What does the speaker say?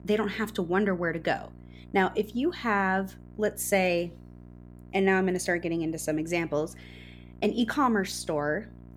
they don't have to wonder where to go. Now, if you have, let's say and now I'm going to start getting into some examples, an e-commerce store